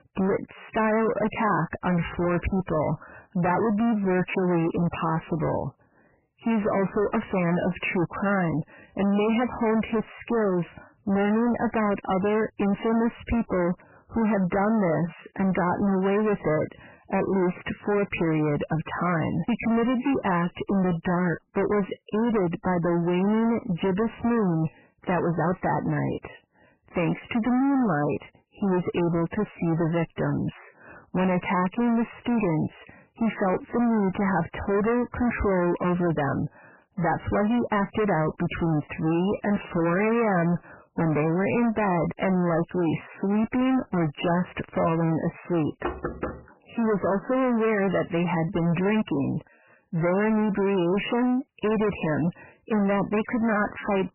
blitz style attack on four people, that would be virtually impossible. He is also a fan of true crime and may have honed his skills learning about other infamous people who have done this and gotten away with it, at least for a period of time. He committed the act in the dark, but was aided by the waning gibbous moon that was out that night. Thanks to the moonlight, he was able to see the victims. When attacking the students, he felt the need to have total control over them. That's why he acted out between 3 and 4 a.m. when they were in bed and likely sleeping or just falling asleep. He was also aware that they had been drinking. Their inebriation aided him. In that they could not fight